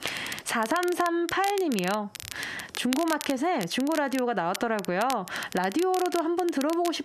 4338님이요. 중고마켓에 중고라디오가 나왔더라고요. 라디오로도 한번 들어보고